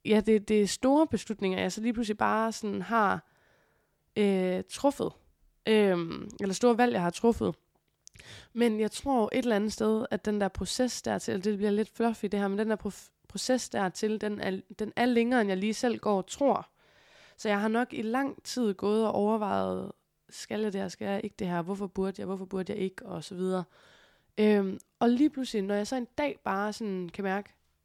ja, det, det er store beslutninger, jeg så lige pludselig bare sådan har øh, truffet, øh, eller store valg, jeg har truffet. Men jeg tror et eller andet sted, at den der proces der til, det bliver lidt fluffy det her, men den der prof- proces der til, den er, den er længere, end jeg lige selv går og tror. Så jeg har nok i lang tid gået og overvejet, skal jeg det her, skal jeg ikke det her Hvorfor burde jeg, hvorfor burde jeg ikke Og så videre øhm, Og lige pludselig, når jeg så en dag bare sådan kan mærke